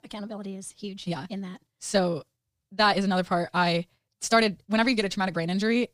accountability is huge. Yeah, in that. So that is another part. I started whenever you get a traumatic brain injury